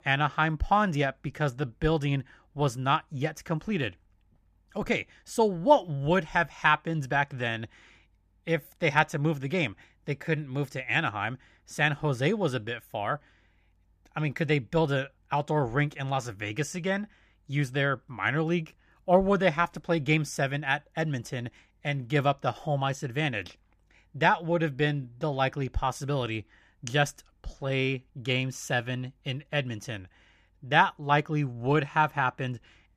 Anaheim Pond yet because the building was not yet completed. Okay, so what would have happened back then if they had to move the game? They couldn't move to Anaheim. San Jose was a bit far. I mean, could they build an outdoor rink in Las Vegas again? Use their minor league? Or would they have to play game seven at Edmonton and give up the home ice advantage? That would have been the likely possibility. Just play game seven in Edmonton. That likely would have happened.